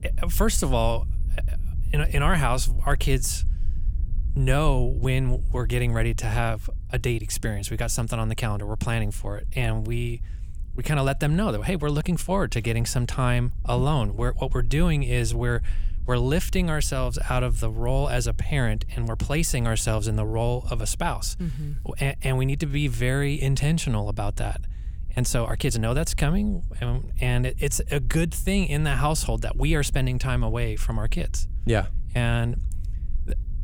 first of all in our house our kids Know when we're getting ready to have a date experience. We got something on the calendar. We're planning for it, and we, we kind of let them know that hey, we're looking forward to getting some time alone. Mm -hmm. What we're doing is we're we're lifting ourselves out of the role as a parent, and we're placing ourselves in the role of a spouse. Mm -hmm. And and we need to be very intentional about that. And so our kids know that's coming, and, and it's a good thing in the household that we are spending time away from our kids. Yeah, and.